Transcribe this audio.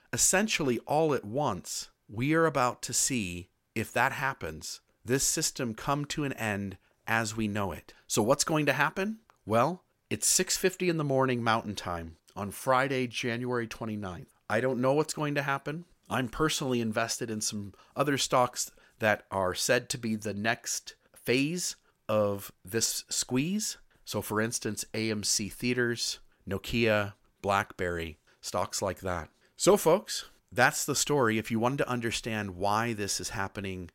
essentially all at once, we are about to see if that happens, this system come to an end as we know it. So what's going to happen? Well, it's 6:50 in the morning Mountain Time on Friday, January 29th. I don't know what's going to happen. I'm personally invested in some other stocks that are said to be the next phase of this squeeze. So, for instance, AMC Theaters, Nokia, Blackberry, stocks like that. So, folks, that's the story. If you wanted to understand why this is happening,